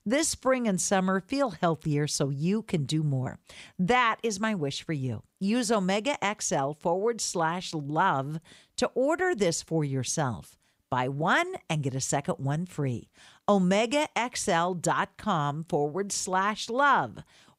This spring and summer, feel healthier so you can do more. That is my wish for you. Use Omega XL forward slash love to order this for yourself. Buy one and get a second one free. OmegaXL.com forward slash love or via phone 800 940 0599. 800